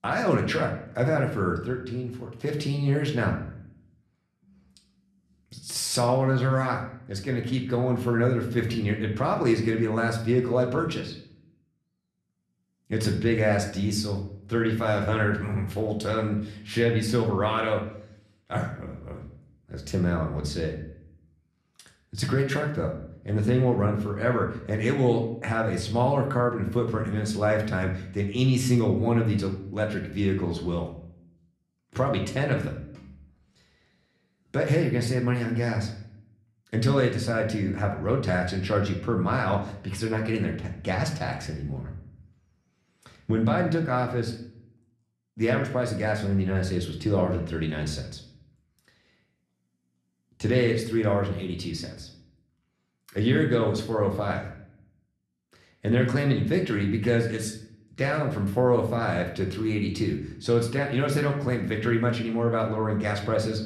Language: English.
I own a truck. I've had it for 13, 14, 15 years now. It's solid as a rock. It's going to keep going for another 15 years. It probably is going to be the last vehicle I purchase. It's a big ass diesel, 3,500 full ton Chevy Silverado, or, uh, as Tim Allen would say. It's a great truck, though, and the thing will run forever and it will have a smaller carbon footprint in its lifetime than any single one of these electric vehicles will. Probably 10 of them. But hey, you're going to save money on gas. Until they decide to have a road tax and charge you per mile because they're not getting their ta- gas tax anymore. When Biden took office, the average price of gasoline in the United States was $2.39. Today it's $3.82. A year ago it was $4.05. And they're claiming victory because it's down from $4.05 to three eighty-two. So it's down. You notice they don't claim victory much anymore about lowering gas prices.